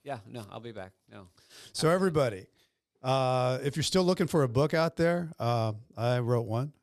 Yeah. No, I'll be back. No. So, Absolutely. everybody, uh, if you're still looking for a book out there, uh, I wrote one.